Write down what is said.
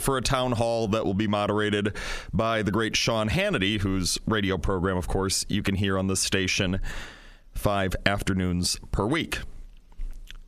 for a town hall that will be moderated by the great Sean Hannity, whose radio program, of course, you can hear on this station five afternoons per week.